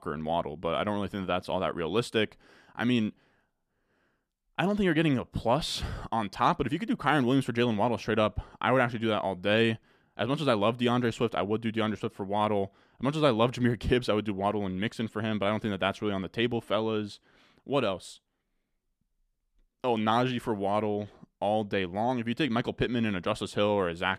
and Waddle, but I don't really think that that's all that realistic. I mean, I don't think you're getting a plus on top, but if you could do Kyron Williams for Jalen Waddle straight up, I would actually do that all day. As much as I love DeAndre Swift, I would do DeAndre Swift for Waddle. As much as I love Jameer Gibbs, I would do Waddle and Mixon for him, but I don't think that that's really on the table, fellas. What else? Oh, Najee for Waddle all day long. If you take Michael Pittman and a Justice Hill or a